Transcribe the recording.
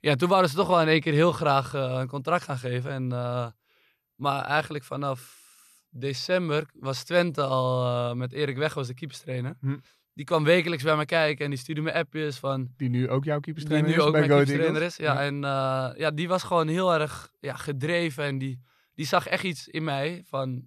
Ja, toen waren ze toch wel in één keer heel graag uh, een contract gaan geven. En, uh, maar eigenlijk vanaf december was Twente al uh, met Erik weg, was de keeperstrainer. Hm. Die kwam wekelijks bij me kijken en die stuurde me appjes van... Die nu ook jouw keeperstrainer is ook bij mijn Go keepers trainer is Ja, ja. en uh, ja, die was gewoon heel erg ja, gedreven en die, die zag echt iets in mij. Van,